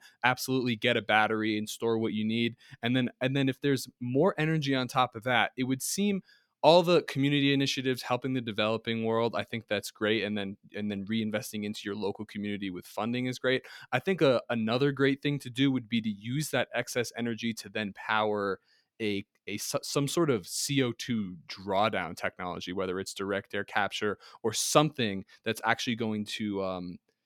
absolutely get a battery and store what you need and then and then if there's more energy on top of that it would seem all the community initiatives helping the developing world i think that's great and then and then reinvesting into your local community with funding is great i think a, another great thing to do would be to use that excess energy to then power a, a some sort of co2 drawdown technology whether it's direct air capture or something that's actually going to um,